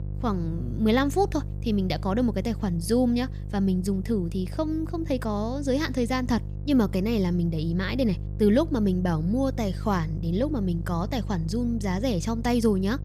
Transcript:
Khoảng 15 phút thôi thì mình đã có được một cái tài khoản Zoom nhá và mình dùng thử thì không không thấy có giới hạn thời gian thật. Nhưng mà cái này là mình để ý mãi đây này, từ lúc mà mình bảo mua tài khoản đến lúc mà mình có tài khoản Zoom giá rẻ trong tay rồi nhá.